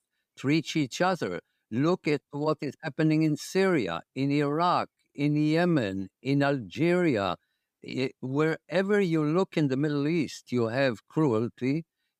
treat each other. Look at what is happening in Syria, in Iraq, in Yemen, in Algeria. It, wherever you look in the Middle East, you have cruelty,